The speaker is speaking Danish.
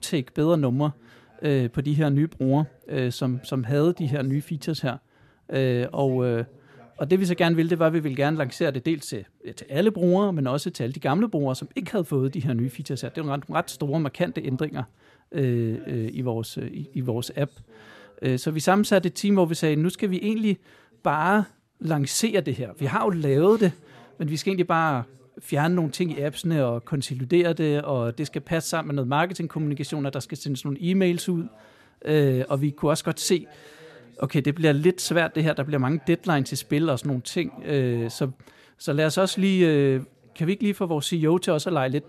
bedre numre uh, på de her nye brugere, uh, som, som havde de her nye features her. Uh, og, uh, og det vi så gerne ville, det var, at vi ville gerne lancere det dels til, ja, til alle brugere, men også til alle de gamle brugere, som ikke havde fået de her nye features her. Det var nogle ret store, markante ændringer uh, uh, i, vores, uh, i, i vores app. Så vi sammensatte et team, hvor vi sagde, at nu skal vi egentlig bare lancere det her. Vi har jo lavet det, men vi skal egentlig bare fjerne nogle ting i appsene og konsolidere det, og det skal passe sammen med noget marketingkommunikation, og der skal sendes nogle e-mails ud. Og vi kunne også godt se, okay, det bliver lidt svært det her, der bliver mange deadlines til spil og sådan nogle ting. Så lad os også lige... Kan vi ikke lige få vores CEO til også at lege lidt